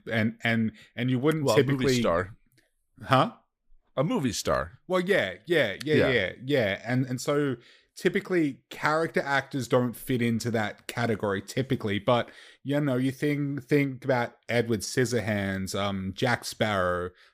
and And and you wouldn't well, typically movie star. Huh? A movie star. Well, yeah, yeah, yeah, yeah, yeah, yeah. And and so typically character actors don't fit into that category typically, but you know, you think think about Edward Scissorhand's um Jack Sparrow.